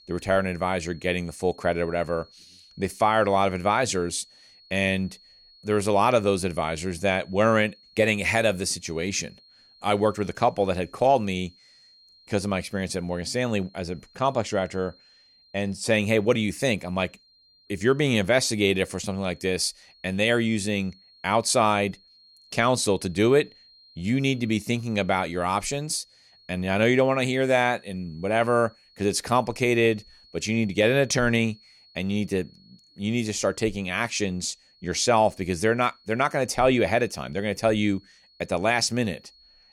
the retirement advisor getting the full credit or whatever they fired a lot of advisors and there was a lot of those advisors that weren't getting ahead of the situation I worked with a couple that had called me because of my experience at Morgan Stanley as a complex director and saying, "Hey, what do you think?" I'm like, "If you're being investigated for something like this and they are using outside counsel to do it, you need to be thinking about your options and I know you don't want to hear that and whatever because it's complicated, but you need to get an attorney and you need to you need to start taking actions yourself because they're not they're not going to tell you ahead of time. They're going to tell you at the last minute.